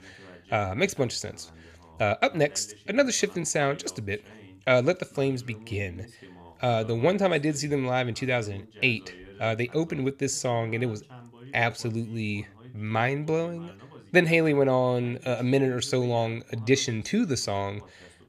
makes a bunch of sense. Uh, up next, another shift in sound, just a bit. Uh, Let the Flames Begin. Uh, the one time I did see them live in 2008, uh, they opened with this song and it was absolutely mind blowing. Then Haley went on a minute or so long addition to the song.